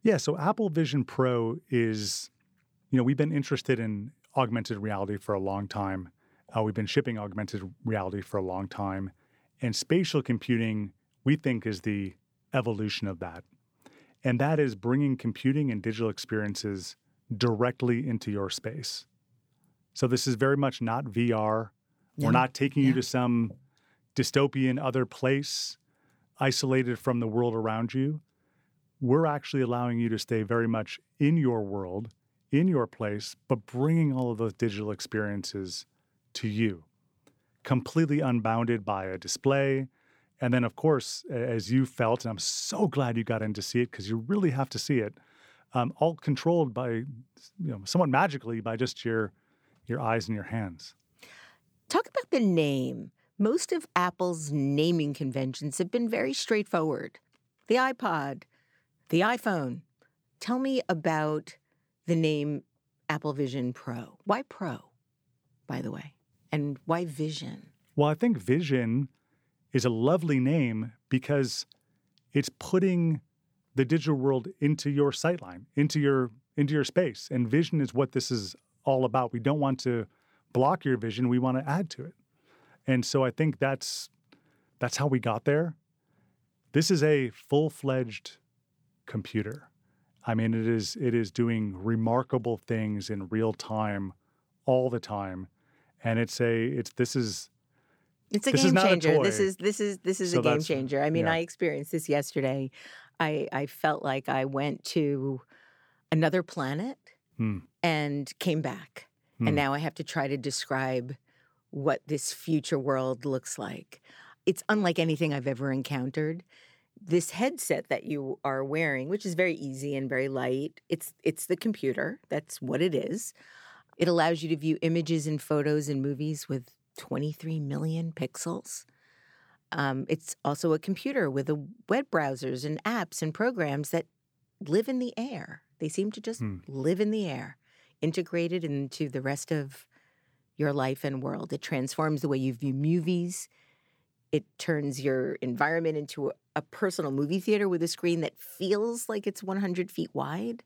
Yeah, so Apple Vision Pro is, you know, we've been interested in augmented reality for a long time. Uh, we've been shipping augmented reality for a long time, and spatial computing. We think is the evolution of that. And that is bringing computing and digital experiences directly into your space. So, this is very much not VR. Yeah. We're not taking you yeah. to some dystopian other place isolated from the world around you. We're actually allowing you to stay very much in your world, in your place, but bringing all of those digital experiences to you, completely unbounded by a display. And then, of course, as you felt, and I'm so glad you got in to see it because you really have to see it, um, all controlled by, you know, somewhat magically by just your, your eyes and your hands. Talk about the name. Most of Apple's naming conventions have been very straightforward. The iPod, the iPhone. Tell me about the name Apple Vision Pro. Why Pro? By the way, and why Vision? Well, I think Vision is a lovely name because it's putting the digital world into your sightline into your into your space and vision is what this is all about we don't want to block your vision we want to add to it and so i think that's that's how we got there this is a full-fledged computer i mean it is it is doing remarkable things in real time all the time and it's a it's this is it's a this game changer. A this is this is this is so a game changer. I mean, yeah. I experienced this yesterday. I, I felt like I went to another planet mm. and came back. Mm. And now I have to try to describe what this future world looks like. It's unlike anything I've ever encountered. This headset that you are wearing, which is very easy and very light, it's it's the computer. That's what it is. It allows you to view images and photos and movies with 23 million pixels um, it's also a computer with a web browsers and apps and programs that live in the air they seem to just mm. live in the air integrated into the rest of your life and world it transforms the way you view movies it turns your environment into a, a personal movie theater with a screen that feels like it's 100 feet wide